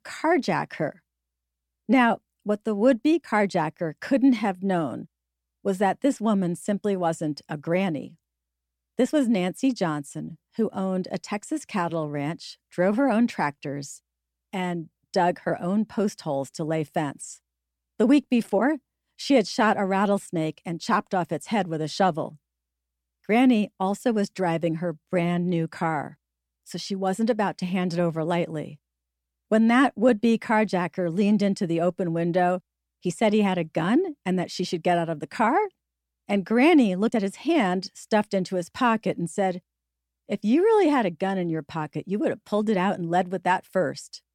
carjack her. Now, what the would be carjacker couldn't have known. Was that this woman simply wasn't a granny? This was Nancy Johnson, who owned a Texas cattle ranch, drove her own tractors, and dug her own post holes to lay fence. The week before, she had shot a rattlesnake and chopped off its head with a shovel. Granny also was driving her brand new car, so she wasn't about to hand it over lightly. When that would be carjacker leaned into the open window, He said he had a gun and that she should get out of the car. And Granny looked at his hand stuffed into his pocket and said, If you really had a gun in your pocket, you would have pulled it out and led with that first.